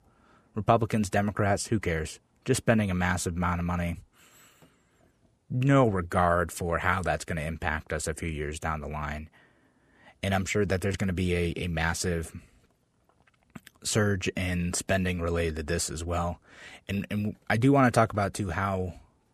republicans democrats who cares just spending a massive amount of money no regard for how that's going to impact us a few years down the line. And I'm sure that there's going to be a a massive surge in spending related to this as well. And and I do want to talk about too how